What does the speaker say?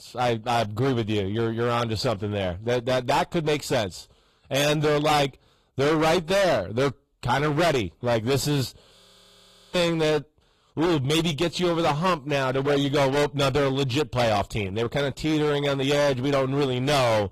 I, I agree with you. You're you're on something there. That that that could make sense. And they're like they're right there. They're kinda ready. Like this is thing that ooh, maybe gets you over the hump now to where you go, Well, no, they're a legit playoff team. They were kind of teetering on the edge. We don't really know.